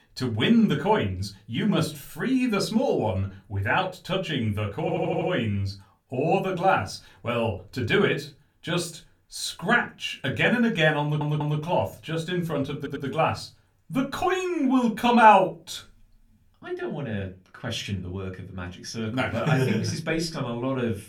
To win the coins, you must free the small one without touching the coins or the glass. Well, to do it, just scratch again and again on the cloth just in front of the glass. The coin will come out I don't want to question the work of the magic circle, no, no. but I think this is based on a lot of